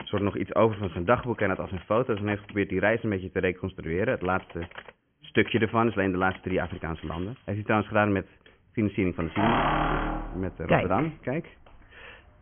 soort nog iets over van zijn dagboek en het als zijn foto's en hij heeft geprobeerd die reis een beetje te reconstrueren het laatste stukje ervan is dus alleen de laatste drie Afrikaanse landen hij heeft hij trouwens gedaan met financiering van de cinemaart dus met uh, Rotterdam kijk, kijk.